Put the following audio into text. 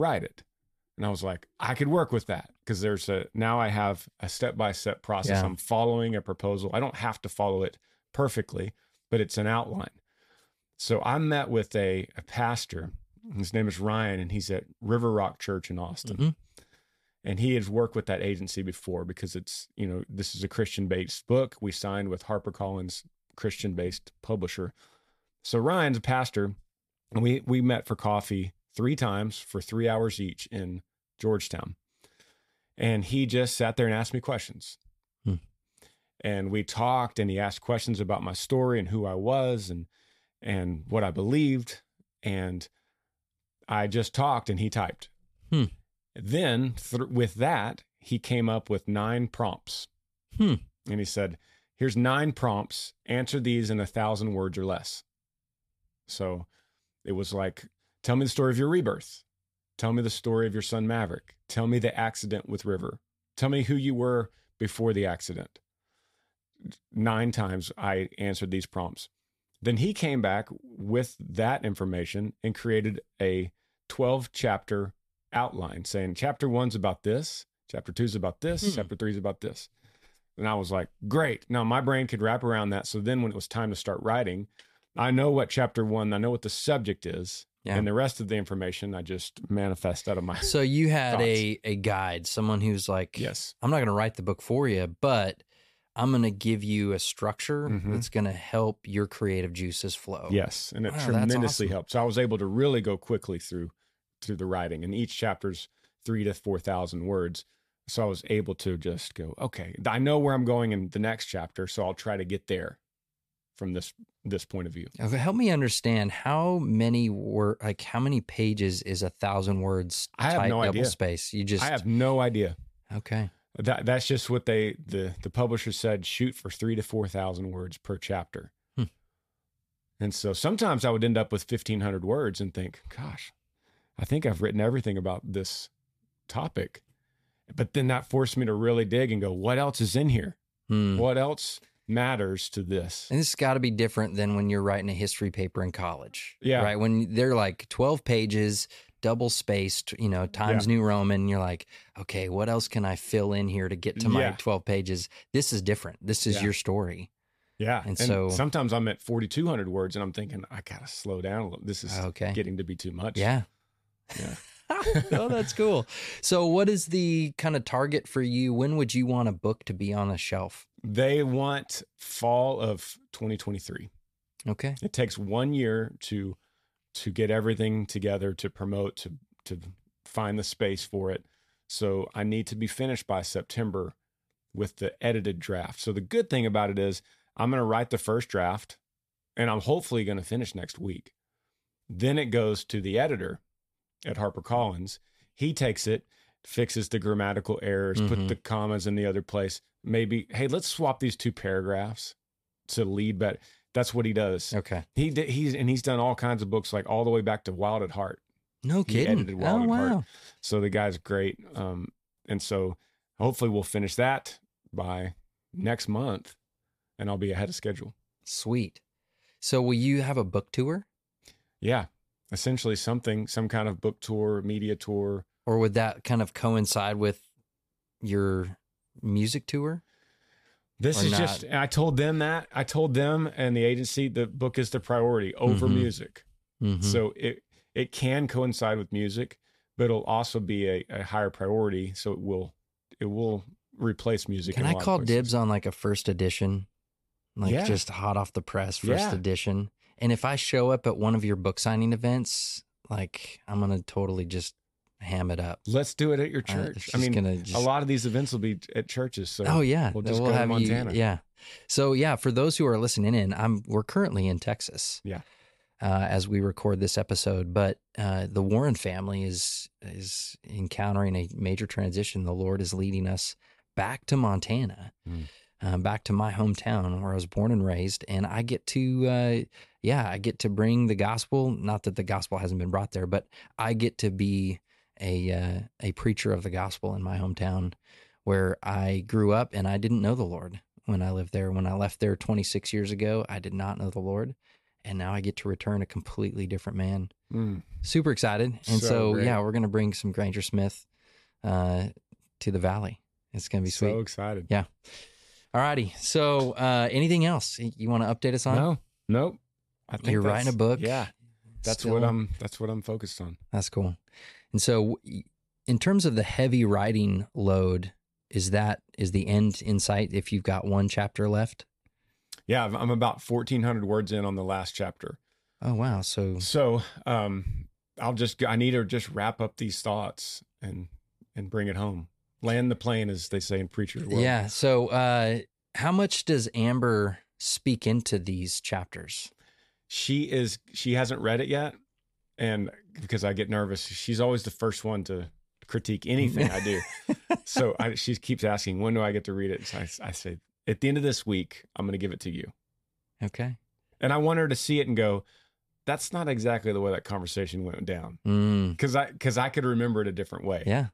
it. And I was like, I could work with that because there's a now I have a step by step process. Yeah. I'm following a proposal. I don't have to follow it perfectly, but it's an outline. So I met with a, a pastor. His name is Ryan, and he's at River Rock Church in Austin. Mm-hmm. And he has worked with that agency before because it's, you know, this is a Christian based book. We signed with HarperCollins. Christian-based publisher. So Ryan's a pastor and we we met for coffee three times for 3 hours each in Georgetown. And he just sat there and asked me questions. Hmm. And we talked and he asked questions about my story and who I was and and what I believed and I just talked and he typed. Hmm. Then th- with that, he came up with nine prompts. Hmm. And he said Here's nine prompts. Answer these in a thousand words or less. So it was like, tell me the story of your rebirth. Tell me the story of your son, Maverick. Tell me the accident with River. Tell me who you were before the accident. Nine times I answered these prompts. Then he came back with that information and created a 12 chapter outline saying chapter one's about this, chapter two's about this, mm-hmm. chapter three's about this. And I was like, great. Now my brain could wrap around that. So then when it was time to start writing, I know what chapter one, I know what the subject is. Yeah. And the rest of the information I just manifest out of my So you had thoughts. a a guide, someone who's like, Yes, I'm not gonna write the book for you, but I'm gonna give you a structure mm-hmm. that's gonna help your creative juices flow. Yes. And it wow, tremendously awesome. helped. So I was able to really go quickly through through the writing and each chapter's three to four thousand words. So I was able to just go. Okay, I know where I'm going in the next chapter, so I'll try to get there from this this point of view. Okay, help me understand how many were like how many pages is a thousand words? I have type no idea. Space. You just. I have no idea. Okay, that, that's just what they the the publisher said. Shoot for three to four thousand words per chapter. Hmm. And so sometimes I would end up with fifteen hundred words and think, Gosh, I think I've written everything about this topic. But then that forced me to really dig and go, what else is in here? Hmm. What else matters to this? And this has got to be different than when you're writing a history paper in college. Yeah. Right. When they're like 12 pages, double spaced, you know, Times yeah. New Roman, you're like, okay, what else can I fill in here to get to my yeah. 12 pages? This is different. This is yeah. your story. Yeah. And, and so and sometimes I'm at 4,200 words and I'm thinking, I got to slow down a little. This is okay. getting to be too much. Yeah. Yeah. oh that's cool so what is the kind of target for you when would you want a book to be on a shelf they want fall of 2023 okay it takes one year to to get everything together to promote to to find the space for it so i need to be finished by september with the edited draft so the good thing about it is i'm going to write the first draft and i'm hopefully going to finish next week then it goes to the editor at harpercollins he takes it fixes the grammatical errors mm-hmm. put the commas in the other place maybe hey let's swap these two paragraphs to lead but that's what he does okay he did he's, and he's done all kinds of books like all the way back to wild at heart no kidding he wild oh, at wow. heart so the guy's great Um, and so hopefully we'll finish that by next month and i'll be ahead of schedule sweet so will you have a book tour yeah Essentially, something, some kind of book tour, media tour, or would that kind of coincide with your music tour? This or is just—I told them that I told them and the agency the book is the priority over mm-hmm. music, mm-hmm. so it it can coincide with music, but it'll also be a, a higher priority. So it will it will replace music. Can in I lot call of dibs on like a first edition, like yeah. just hot off the press, first yeah. edition? And if I show up at one of your book signing events, like I'm gonna totally just ham it up. Let's do it at your church. Uh, just I mean, gonna just... a lot of these events will be at churches. So oh yeah, we'll just so we'll go to Montana. You, yeah, so yeah, for those who are listening in, I'm we're currently in Texas. Yeah, uh, as we record this episode, but uh, the Warren family is is encountering a major transition. The Lord is leading us back to Montana. Mm. Um, back to my hometown where I was born and raised, and I get to, uh, yeah, I get to bring the gospel. Not that the gospel hasn't been brought there, but I get to be a uh, a preacher of the gospel in my hometown, where I grew up, and I didn't know the Lord when I lived there. When I left there 26 years ago, I did not know the Lord, and now I get to return a completely different man. Mm. Super excited, and so, so yeah, we're gonna bring some Granger Smith uh, to the valley. It's gonna be so sweet. So excited, yeah righty so uh, anything else you want to update us on No, nope I think you're writing a book yeah that's what on? I'm that's what I'm focused on that's cool and so in terms of the heavy writing load is that is the end insight if you've got one chapter left yeah I'm about 1400 words in on the last chapter oh wow so so um I'll just I need to just wrap up these thoughts and and bring it home land the plane as they say in preacher's world yeah so uh, how much does amber speak into these chapters she is she hasn't read it yet and because i get nervous she's always the first one to critique anything i do so I, she keeps asking when do i get to read it so I, I say at the end of this week i'm going to give it to you okay and i want her to see it and go that's not exactly the way that conversation went down because mm. because I, I could remember it a different way. yeah